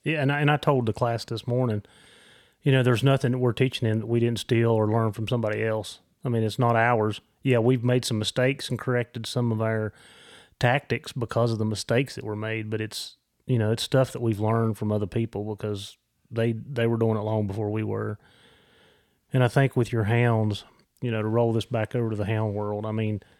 Yeah. And I, and I told the class this morning, you know, there's nothing that we're teaching in that we didn't steal or learn from somebody else. I mean, it's not ours. Yeah. We've made some mistakes and corrected some of our tactics because of the mistakes that were made, but it's, you know, it's stuff that we've learned from other people because they they were doing it long before we were. And I think with your hounds, you know, to roll this back over to the hound world, I mean,